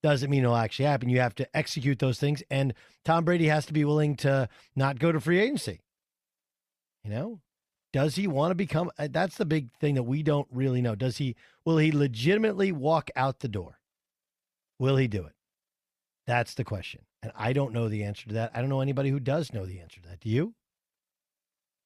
doesn't mean it'll actually happen. You have to execute those things. And Tom Brady has to be willing to not go to free agency. You know, does he want to become that's the big thing that we don't really know. Does he, will he legitimately walk out the door? Will he do it? That's the question. And I don't know the answer to that. I don't know anybody who does know the answer to that. Do you?